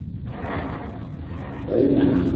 Oh, and it,